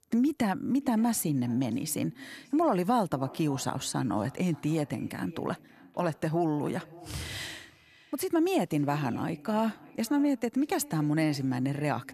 Mitä, mitä mä sinne menisin? Ja mulla oli valtava kiusaus sanoa, että en tietenkään tule, olette hulluja. Mutta sitten mä mietin vähän aikaa ja sitten mä mietin, että mikäs tämä mun ensimmäinen